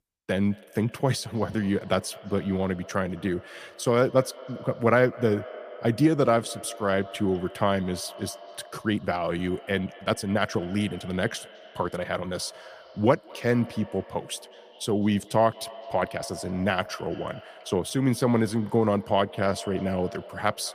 then think twice on whether you that's what you want to be trying to do. So that's what I the idea that I've subscribed to over time is, is to create value. And that's a natural lead into the next part that I had on this. What can people post? So we've talked podcasts as a natural one. So assuming someone isn't going on podcasts right now, they're perhaps